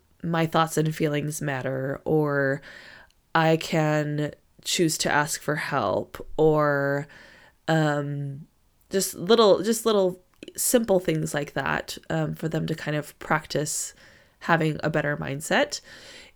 my thoughts and feelings matter, or I can choose to ask for help or, um, just little, just little, simple things like that um, for them to kind of practice having a better mindset.